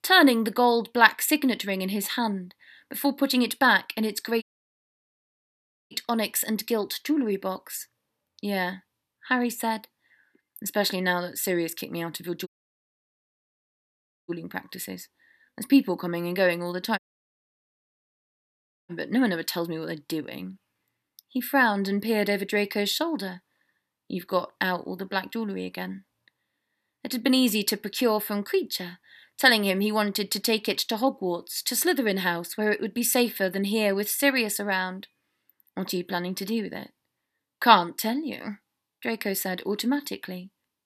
turning the gold black signet ring in his hand before putting it back in its great onyx and gilt jewellery box. Yeah, Harry said. Especially now that Sirius kicked me out of your jewelling practices. There's people coming and going all the time, but no one ever tells me what they're doing. He frowned and peered over Draco's shoulder. You've got out all the black jewellery again. It had been easy to procure from Creature. Telling him he wanted to take it to Hogwarts, to Slytherin House, where it would be safer than here with Sirius around. What are you planning to do with it? Can't tell you, Draco said automatically.